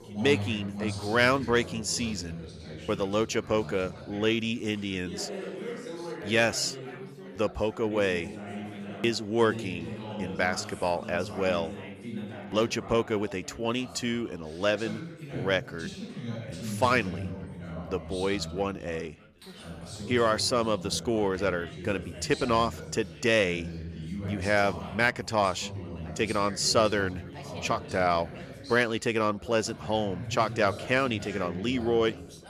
making a groundbreaking season for the Lochapoca Lady Indians. Yes, the polka way is working in basketball as well. Lo with a 22 and 11 record. And finally, the boys 1A. Here are some of the scores that are going to be tipping off today. You have McIntosh taking on Southern Choctaw. Brantley taking on Pleasant Home. Choctaw County taking on Leroy.